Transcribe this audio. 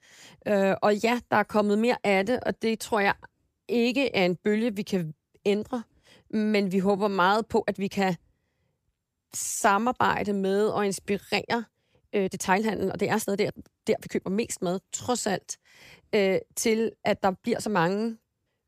Og ja, der er kommet mere af det, og det tror jeg ikke er en bølge, vi kan ændre. Men vi håber meget på, at vi kan samarbejde med og inspirere det og det er stadig der, der vi køber mest med, trods alt, til, at der bliver så mange